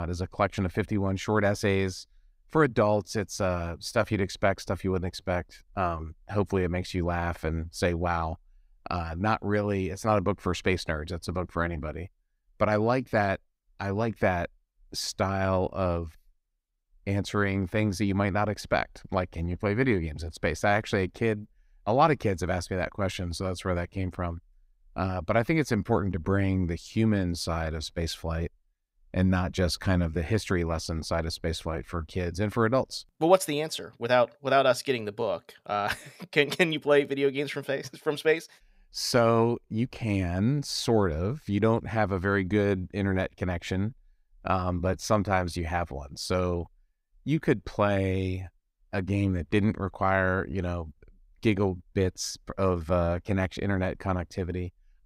is a collection of 51 short essays for adults, it's uh, stuff you'd expect, stuff you wouldn't expect. Um, hopefully, it makes you laugh and say, "Wow!" Uh, not really. It's not a book for space nerds. It's a book for anybody. But I like that. I like that style of answering things that you might not expect, like, "Can you play video games in space?" I actually, a kid, a lot of kids have asked me that question, so that's where that came from. Uh, but I think it's important to bring the human side of space flight. And not just kind of the history lesson side of spaceflight for kids and for adults. Well, what's the answer without without us getting the book? Uh, can, can you play video games from, face, from space? So you can, sort of. You don't have a very good internet connection, um, but sometimes you have one. So you could play a game that didn't require you know giggle bits of uh, connection, internet connectivity.